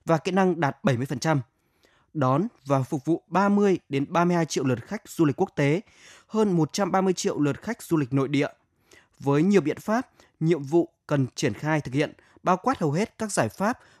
và kỹ năng đạt 70%. Đón và phục vụ 30 đến 32 triệu lượt khách du lịch quốc tế, hơn 130 triệu lượt khách du lịch nội địa. Với nhiều biện pháp, nhiệm vụ cần triển khai thực hiện bao quát hầu hết các giải pháp